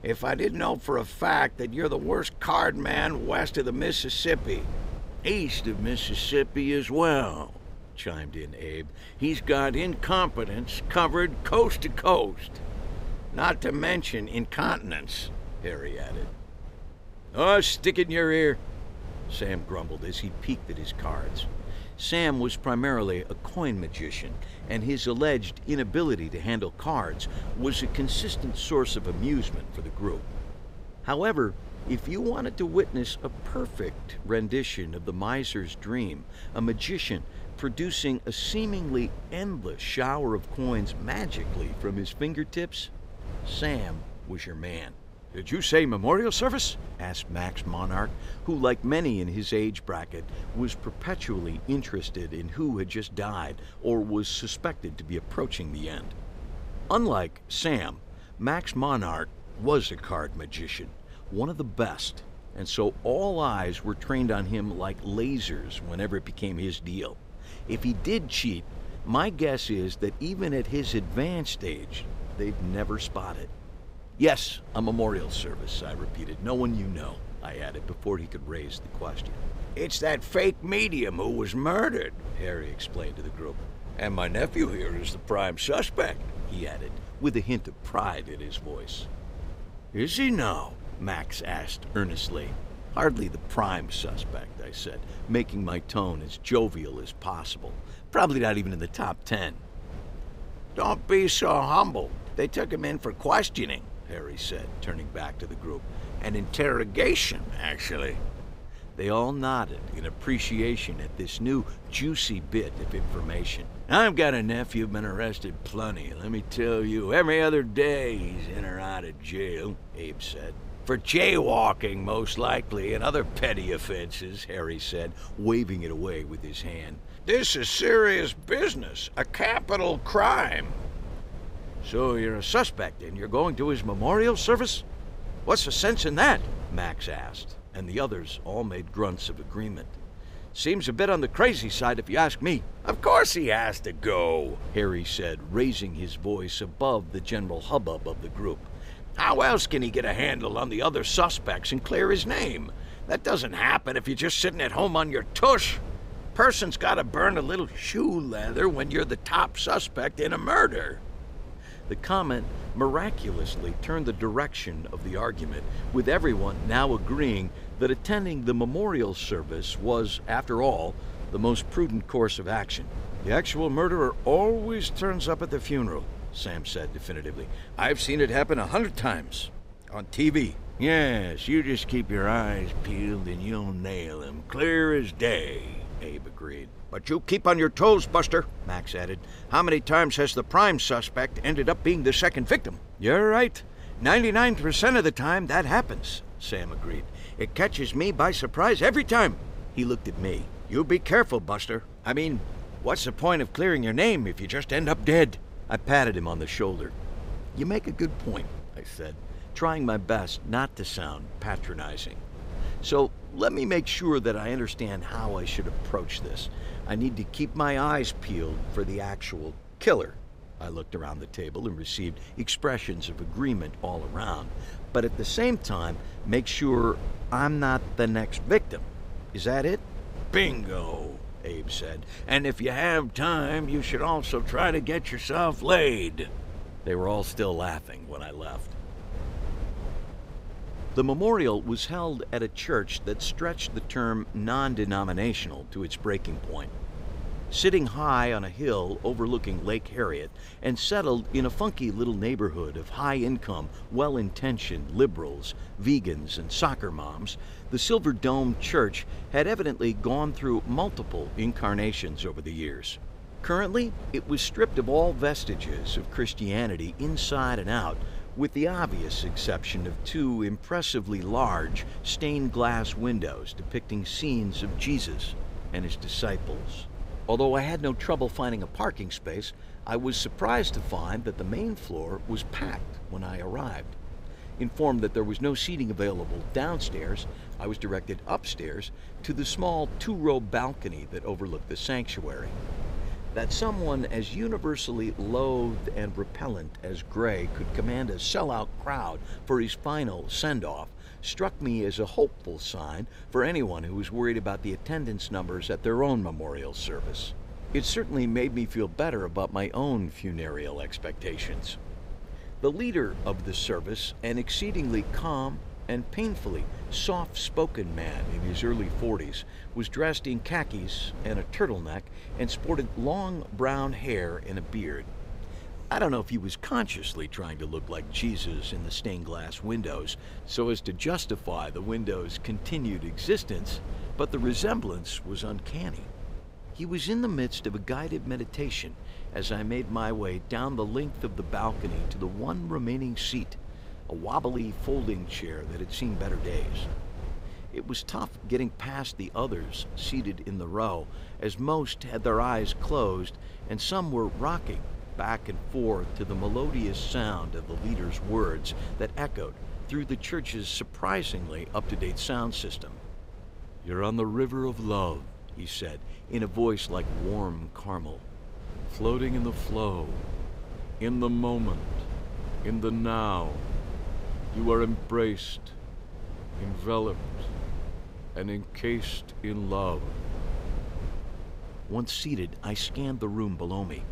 "if i didn't know for a fact that you're the worst card man west of the mississippi." "east of mississippi as well," chimed in abe. "he's got incompetence covered, coast to coast." "not to mention incontinence," harry added. "oh, stick in your ear," sam grumbled as he peeked at his cards. Sam was primarily a coin magician and his alleged inability to handle cards was a consistent source of amusement for the group however if you wanted to witness a perfect rendition of the miser's dream a magician producing a seemingly endless shower of coins magically from his fingertips Sam was your man did you say memorial service asked Max Monarch, who, like many in his age bracket, was perpetually interested in who had just died or was suspected to be approaching the end. Unlike Sam, Max Monarch was a card magician, one of the best, and so all eyes were trained on him like lasers whenever it became his deal. If he did cheat, my guess is that even at his advanced age, they'd never spot it yes a memorial service i repeated no one you know i added before he could raise the question it's that fake medium who was murdered harry explained to the group and my nephew here is the prime suspect he added with a hint of pride in his voice. is he no max asked earnestly hardly the prime suspect i said making my tone as jovial as possible probably not even in the top ten don't be so humble they took him in for questioning. Harry said, turning back to the group. An interrogation, actually. They all nodded in appreciation at this new, juicy bit of information. I've got a nephew who's been arrested plenty, let me tell you. Every other day he's in or out of jail, Abe said. For jaywalking, most likely, and other petty offenses, Harry said, waving it away with his hand. This is serious business, a capital crime so you're a suspect and you're going to his memorial service what's the sense in that max asked and the others all made grunts of agreement seems a bit on the crazy side if you ask me. of course he has to go harry said raising his voice above the general hubbub of the group how else can he get a handle on the other suspects and clear his name that doesn't happen if you're just sitting at home on your tush person's got to burn a little shoe leather when you're the top suspect in a murder. The comment miraculously turned the direction of the argument, with everyone now agreeing that attending the memorial service was, after all, the most prudent course of action. The actual murderer always turns up at the funeral, Sam said definitively. I've seen it happen a hundred times, on TV. Yes, you just keep your eyes peeled, and you'll nail him clear as day. Abe agreed. But you keep on your toes, Buster, Max added. How many times has the prime suspect ended up being the second victim? You're right. Ninety nine percent of the time that happens, Sam agreed. It catches me by surprise every time. He looked at me. You be careful, Buster. I mean, what's the point of clearing your name if you just end up dead? I patted him on the shoulder. You make a good point, I said, trying my best not to sound patronizing. So let me make sure that I understand how I should approach this. I need to keep my eyes peeled for the actual killer.' I looked around the table and received expressions of agreement all around, but at the same time make sure I'm not the next victim. Is that it? Bingo, abe said. And if you have time, you should also try to get yourself laid.' They were all still laughing when I left. The memorial was held at a church that stretched the term "non-denominational to its breaking point. Sitting high on a hill overlooking Lake Harriet and settled in a funky little neighborhood of high-income, well-intentioned liberals, vegans, and soccer moms, the Silver Dome Church had evidently gone through multiple incarnations over the years. Currently, it was stripped of all vestiges of Christianity inside and out, with the obvious exception of two impressively large stained glass windows depicting scenes of Jesus and his disciples. Although I had no trouble finding a parking space, I was surprised to find that the main floor was packed when I arrived. Informed that there was no seating available downstairs, I was directed upstairs to the small two-row balcony that overlooked the sanctuary that someone as universally loathed and repellent as gray could command a sell out crowd for his final send off struck me as a hopeful sign for anyone who was worried about the attendance numbers at their own memorial service it certainly made me feel better about my own funereal expectations. the leader of the service an exceedingly calm. And painfully soft spoken man in his early forties was dressed in khakis and a turtleneck and sported long brown hair and a beard. I don't know if he was consciously trying to look like Jesus in the stained glass windows so as to justify the windows' continued existence, but the resemblance was uncanny. He was in the midst of a guided meditation as I made my way down the length of the balcony to the one remaining seat a wobbly folding chair that had seen better days it was tough getting past the others seated in the row as most had their eyes closed and some were rocking back and forth to the melodious sound of the leader's words that echoed through the church's surprisingly up-to-date sound system you're on the river of love he said in a voice like warm caramel floating in the flow in the moment in the now you are embraced, enveloped, and encased in love. Once seated, I scanned the room below me,